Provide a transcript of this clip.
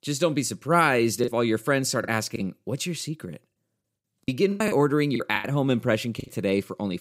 just don't be surprised if all your friends start asking what's your secret begin by ordering your at-home impression kit today for only